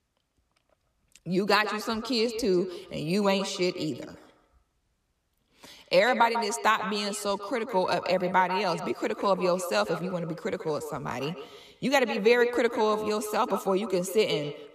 You got you some kids too, and you ain't shit either. Everybody needs to stop being so critical of everybody else. Be critical of yourself if you want to be critical of somebody. You got to be very critical of yourself before you can sit and